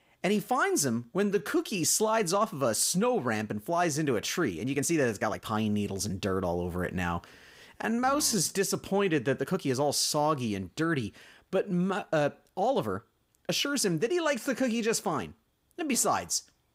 And he finds him when the cookie slides off of a snow ramp and flies into a tree. And you can see that it's got like pine needles and dirt all over it now. And Mouse is disappointed that the cookie is all soggy and dirty, but uh, Oliver assures him that he likes the cookie just fine. And besides,